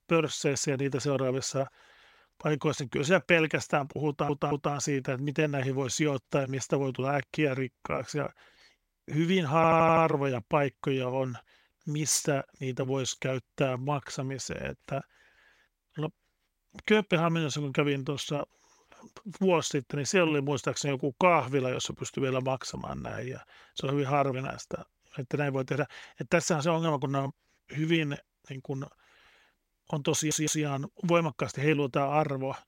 pörsseissä ja niitä seuraavissa paikoissa. Kyllä pelkästään puhutaan siitä, että miten näihin voi sijoittaa ja mistä voi tulla äkkiä rikkaaksi. Ja hyvin harvoja paikkoja on, missä niitä voisi käyttää maksamiseen. No, Kööpenhaminassa, kun kävin tuossa vuosi sitten, niin siellä oli muistaakseni joku kahvila, jossa pystyi vielä maksamaan näin. Ja se on hyvin harvinaista, että näin voi tehdä. Että tässä on se ongelma, kun nämä on hyvin... Niin kuin, on tosiaan voimakkaasti heiluu tämä arvo,